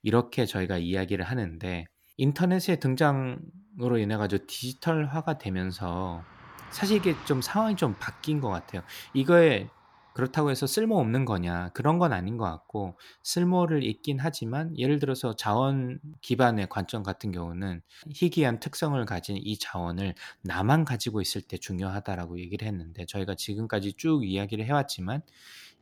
이렇게 저희가 이야기를 하는데, 인터넷의 등장으로 인해가지고 디지털화가 되면서, 사실 이게 좀 상황이 좀 바뀐 것 같아요. 이거에 그렇다고 해서 쓸모 없는 거냐, 그런 건 아닌 것 같고, 쓸모를 있긴 하지만, 예를 들어서 자원 기반의 관점 같은 경우는 희귀한 특성을 가진 이 자원을 나만 가지고 있을 때 중요하다라고 얘기를 했는데, 저희가 지금까지 쭉 이야기를 해왔지만,